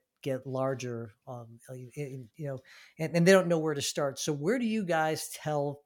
get larger um, in, in, you know and, and they don't know where to start so where do you guys tell